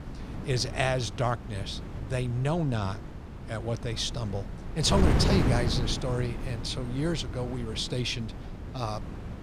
is as darkness. They know not at what they stumble. And so I'm gonna tell you guys this story. And so years ago we were stationed uh,